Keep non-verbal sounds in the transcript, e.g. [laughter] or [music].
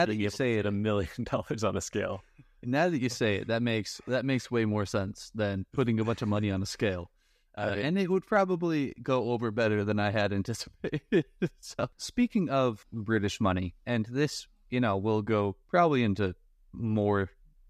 you, that you say it, a million dollars on a scale. Now that you say it, that makes that makes way more sense than putting a bunch of money on a scale. Uh, and it would probably go over better than I had anticipated. [laughs] so, speaking of British money, and this, you know, will go probably into more